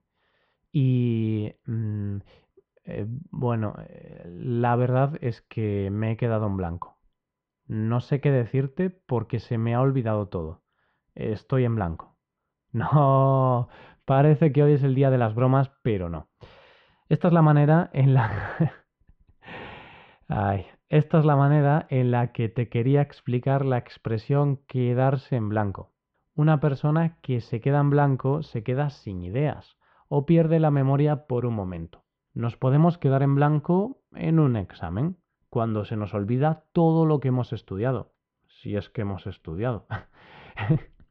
Y... Mm, eh, bueno, eh, la verdad es que me he quedado en blanco. No sé qué decirte porque se me ha olvidado todo. Estoy en blanco. No. Parece que hoy es el día de las bromas, pero no. Esta es la manera en la... Ay, esta es la manera en la que te quería explicar la expresión quedarse en blanco. Una persona que se queda en blanco se queda sin ideas o pierde la memoria por un momento. Nos podemos quedar en blanco en un examen, cuando se nos olvida todo lo que hemos estudiado. Si es que hemos estudiado.